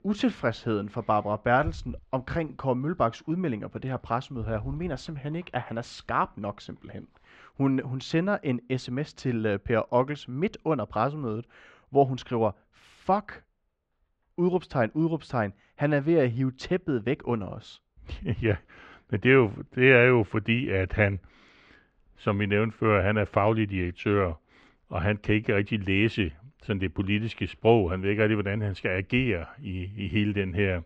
utilfredsheden for Barbara Bertelsen omkring K. Mølbaks udmeldinger på det her pressemøde her. Hun mener simpelthen ikke, at han er skarp nok, simpelthen. Hun, hun sender en sms til øh, Per Ockels midt under pressemødet, hvor hun skriver, fuck, udrupstegn, udrupstegn, han er ved at hive tæppet væk under os. ja, men det er, jo, det er jo fordi, at han, som vi nævnte før, han er faglig direktør, og han kan ikke rigtig læse sådan det politiske sprog. Han ved ikke, aldrig, hvordan han skal agere i i hele den her